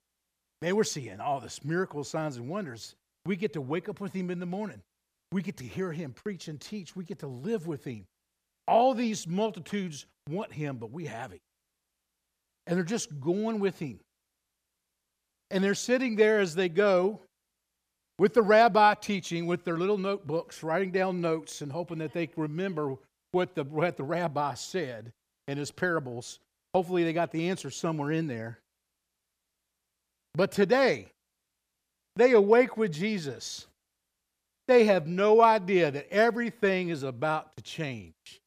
we were seeing all this miracle, signs, and wonders. We get to wake up with him in the morning. We get to hear him preach and teach. We get to live with him. All these multitudes want him, but we have him. And they're just going with him. And they're sitting there as they go with the rabbi teaching with their little notebooks, writing down notes, and hoping that they can remember what the, what the rabbi said in his parables. Hopefully, they got the answer somewhere in there. But today, they awake with Jesus. They have no idea that everything is about to change.